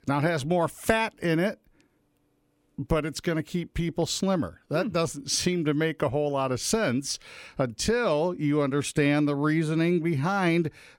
Now, it has more fat in it. But it's going to keep people slimmer. That doesn't seem to make a whole lot of sense until you understand the reasoning behind